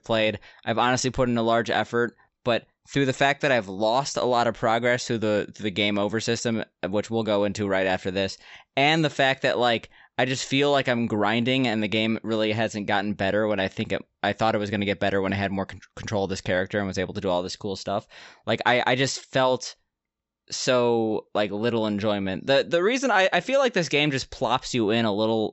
played. I've honestly put in a large effort, but through the fact that I've lost a lot of progress through the through the game over system, which we'll go into right after this, and the fact that like I just feel like I'm grinding, and the game really hasn't gotten better when I think it, I thought it was going to get better when I had more con- control of this character and was able to do all this cool stuff. Like I, I just felt. So like little enjoyment. the The reason I, I feel like this game just plops you in a little